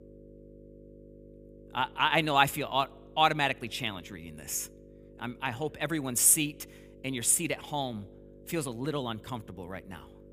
I, I know I feel automatically challenged reading this. I'm, I hope everyone's seat and your seat at home feels a little uncomfortable right now